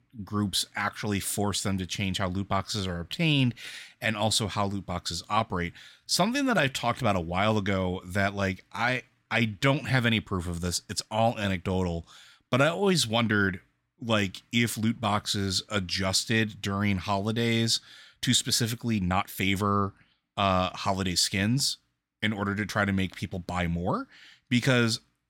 groups actually force them to change how loot boxes are obtained and also how loot boxes operate something that i talked about a while ago that like i i don't have any proof of this it's all anecdotal but i always wondered like if loot boxes adjusted during holidays to specifically not favor uh holiday skins in order to try to make people buy more because